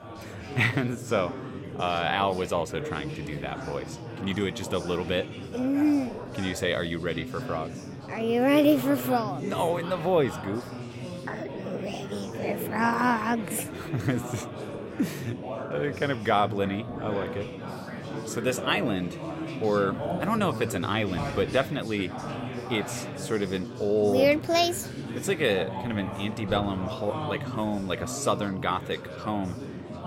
and so uh, Al was also trying to do that voice. Can you do it just a little bit? Mm-hmm. Can you say, Are you ready for frogs? Are you ready for frogs? No, in the voice, goof are you ready for frogs kind of goblin-y i like it so this island or i don't know if it's an island but definitely it's sort of an old weird place it's like a kind of an antebellum ho- like home like a southern gothic home